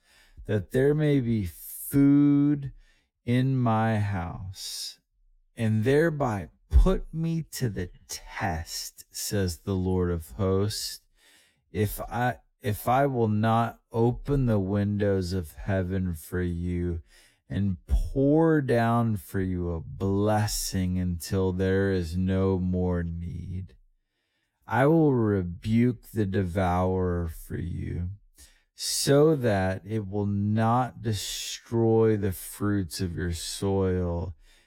that there may be food in my house and thereby put me to the test says the lord of hosts if i, if I will not open the windows of heaven for you and pour down for you a blessing until there is no more need. I will rebuke the devourer for you, so that it will not destroy the fruits of your soil,